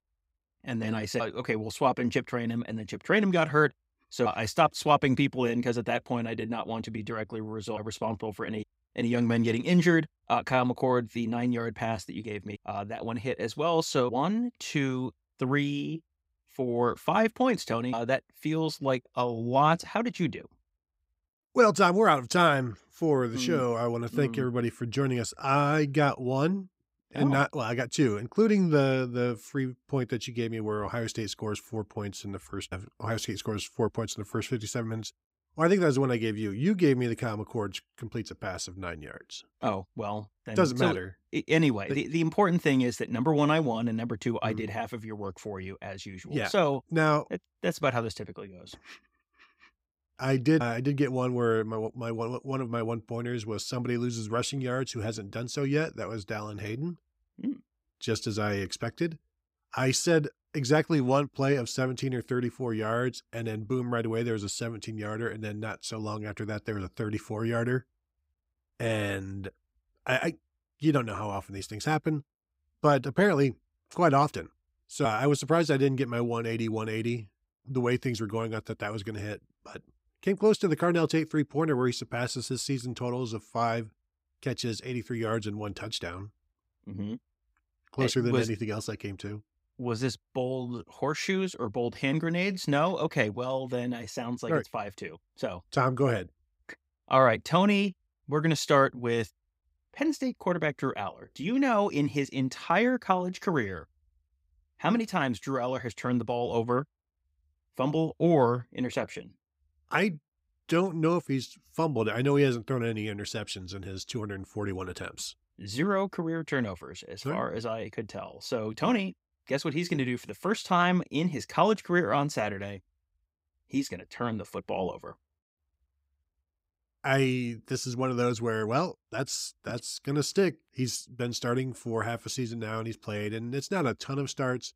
And then I said, uh, "Okay, we'll swap in Chip him. and then Chip him got hurt, so uh, I stopped swapping people in because at that point I did not want to be directly responsible for any any young men getting injured. Uh, Kyle McCord, the nine yard pass that you gave me, uh, that one hit as well. So one, two, three, four, five points, Tony. Uh, that feels like a lot. How did you do? Well, Tom, we're out of time for the mm-hmm. show. I want to thank mm-hmm. everybody for joining us. I got one and oh. not, well, I got two, including the the free point that you gave me where Ohio State scores four points in the first, Ohio State scores four points in the first 57 minutes. Well, I think that was the one I gave you. You gave me the comic chords completes a pass of nine yards. Oh, well. It doesn't so matter. Anyway, but, the, the important thing is that number one, I won, and number two, mm-hmm. I did half of your work for you as usual. Yeah. So now that, that's about how this typically goes. I did. I did get one where my my one, one of my one pointers was somebody loses rushing yards who hasn't done so yet. That was Dallin Hayden, mm. just as I expected. I said exactly one play of seventeen or thirty four yards, and then boom, right away there was a seventeen yarder, and then not so long after that there was a thirty four yarder. And I, I, you don't know how often these things happen, but apparently quite often. So I was surprised I didn't get my 180-180, The way things were going, I thought that was going to hit, but. Came close to the Carnell Tate three-pointer, where he surpasses his season totals of five catches, eighty-three yards, and one touchdown. Mm-hmm. Closer it than was, anything else, I came to. Was this bold horseshoes or bold hand grenades? No. Okay. Well, then it sounds like right. it's five-two. So, Tom, go ahead. All right, Tony, we're going to start with Penn State quarterback Drew Eller. Do you know in his entire college career how many times Drew Eller has turned the ball over, fumble, or interception? I don't know if he's fumbled. I know he hasn't thrown any interceptions in his 241 attempts. Zero career turnovers as right. far as I could tell. So Tony, guess what he's going to do for the first time in his college career on Saturday? He's going to turn the football over. I this is one of those where well, that's that's going to stick. He's been starting for half a season now and he's played and it's not a ton of starts,